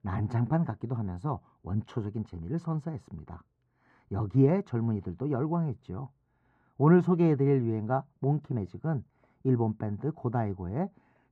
난장판 같기도 하면서 원초적인 재미를 선사했습니다. 여기에 젊은이들도 열광했죠. 오늘 소개해 드릴 유행가 몽키 매직은 일본 밴드 고다이고의